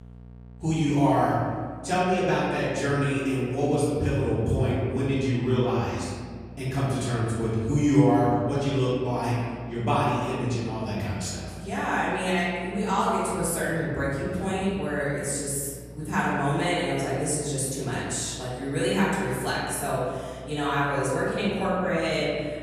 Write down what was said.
who you are. Tell me about that journey and what was the pivotal point? When did you realize and come to terms with who you are, what you look like, your body image and all that kind of stuff? Yeah, I mean, I we all get to a certain breaking point where it's just We've had a moment and it was like, this is just too much. Like, you really have to reflect. So, you know, I was working in corporate.